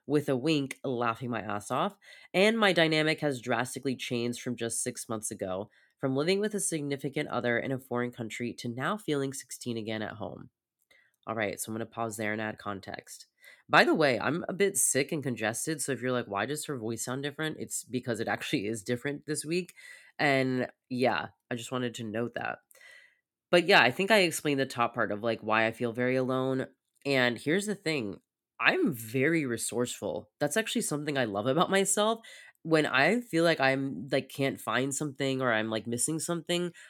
with a wink, laughing my ass off. And my dynamic has drastically changed from just six months ago, from living with a significant other in a foreign country to now feeling 16 again at home. All right, so I'm going to pause there and add context. By the way, I'm a bit sick and congested, so if you're like why does her voice sound different? It's because it actually is different this week and yeah, I just wanted to note that. But yeah, I think I explained the top part of like why I feel very alone and here's the thing, I'm very resourceful. That's actually something I love about myself. When I feel like I'm like can't find something or I'm like missing something,